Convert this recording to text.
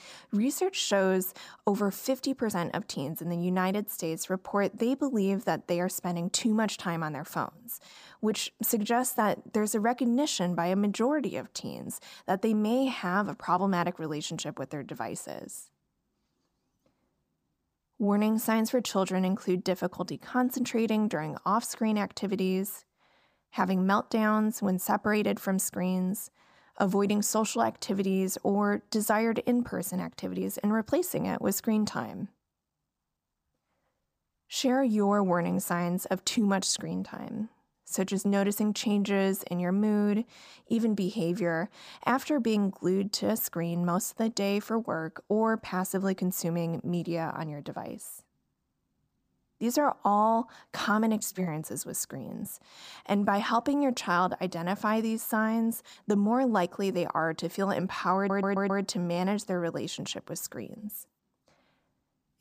research shows over 50% of teens in the United States report they believe that they are spending too much time on their phones, which suggests that there's a recognition by a majority of teens that they may have a problematic relationship with their devices. Warning signs for children include difficulty concentrating during off screen activities, having meltdowns when separated from screens, avoiding social activities or desired in person activities, and replacing it with screen time. Share your warning signs of too much screen time. Such as noticing changes in your mood, even behavior, after being glued to a screen most of the day for work or passively consuming media on your device. These are all common experiences with screens, and by helping your child identify these signs, the more likely they are to feel empowered to manage their relationship with screens.